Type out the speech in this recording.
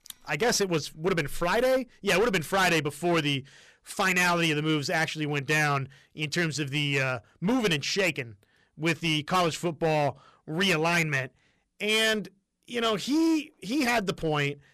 I guess it was would have been Friday. yeah, it would have been Friday before the finality of the moves actually went down in terms of the uh, moving and shaking with the college football realignment. And you know he he had the point